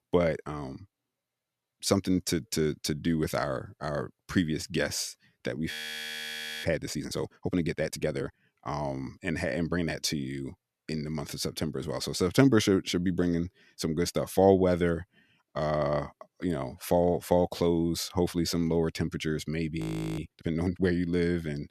But um something to to to do with our our previous guests that we've had this season. So hoping to get that together, um, and and bring that to you. In the month of September as well, so September should, should be bringing some good stuff. Fall weather, uh, you know, fall fall clothes. Hopefully, some lower temperatures, maybe depending on where you live, and